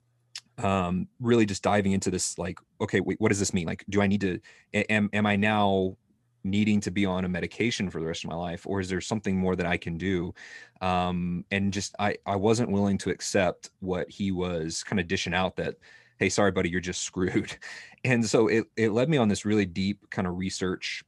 um really just diving into this like okay wait what does this mean like do i need to am am i now needing to be on a medication for the rest of my life or is there something more that i can do um and just i i wasn't willing to accept what he was kind of dishing out that hey sorry buddy you're just screwed and so it, it led me on this really deep kind of research